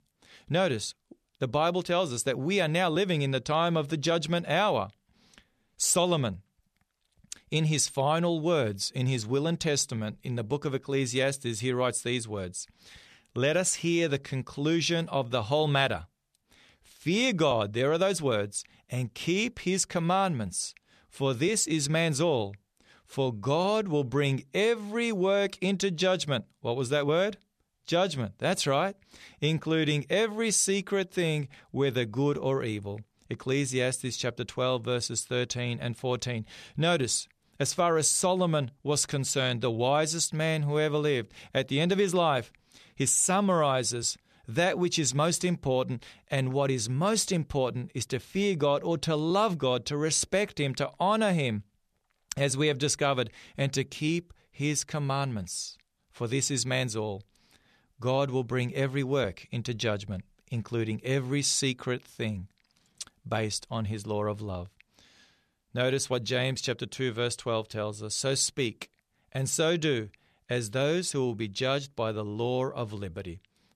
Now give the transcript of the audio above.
Notice the Bible tells us that we are now living in the time of the judgment hour. Solomon, in his final words in his will and testament in the book of Ecclesiastes, he writes these words, Let us hear the conclusion of the whole matter. Fear God, there are those words, and keep His commandments. For this is man's all for God will bring every work into judgment. What was that word? Judgment. That's right. Including every secret thing whether good or evil. Ecclesiastes chapter 12 verses 13 and 14. Notice, as far as Solomon was concerned, the wisest man who ever lived, at the end of his life, he summarizes that which is most important and what is most important is to fear god or to love god to respect him to honor him as we have discovered and to keep his commandments for this is man's all god will bring every work into judgment including every secret thing based on his law of love notice what james chapter 2 verse 12 tells us so speak and so do as those who will be judged by the law of liberty